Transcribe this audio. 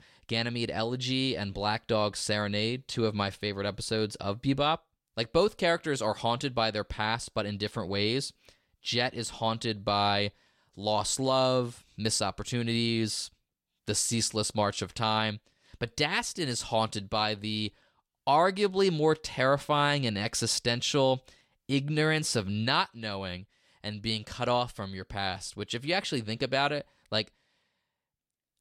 Ganymede Elegy and Black Dog Serenade, two of my favorite episodes of Bebop. Like, both characters are haunted by their past, but in different ways. Jet is haunted by lost love, missed opportunities. The ceaseless march of time. But Dastin is haunted by the arguably more terrifying and existential ignorance of not knowing and being cut off from your past. Which, if you actually think about it, like